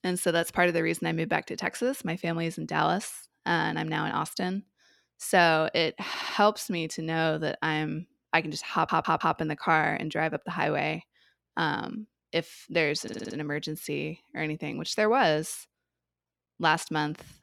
And so, that's part of the reason I moved back to Texas. My family is in Dallas, uh, and I'm now in Austin. So it helps me to know that I'm. I can just hop in the car and drive up the highway, um, if there's an emergency or anything. Which there was last month, uh,